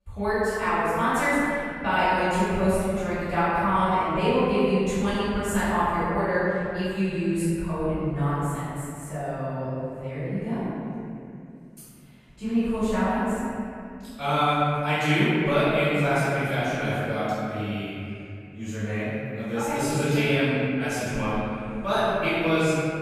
our sponsors by going to coastdrink.com, and they will give you 20% off your order if you use code NONSENSE. So there you go. Do you have any cool shout-outs? Uh I do, but in yeah. classic me fashion I forgot the username of this okay, this is a sure. DM message one but it was